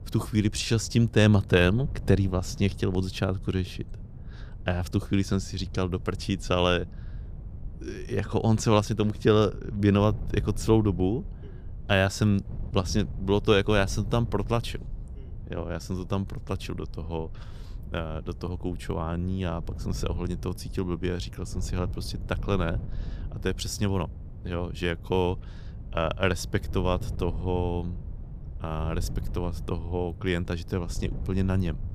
v tu chvíli přišel s tím tématem, který vlastně chtěl od začátku řešit. A já v tu chvíli jsem si říkal do prčíce, ale jako on se vlastně tomu chtěl věnovat jako celou dobu a já jsem vlastně bylo to jako já jsem to tam protlačil. Jo, já jsem to tam protlačil do toho, do toho, koučování a pak jsem se ohledně toho cítil blbě a říkal jsem si, ale prostě takhle ne. A to je přesně ono. že jako respektovat toho, respektovat toho klienta, že to je vlastně úplně na něm.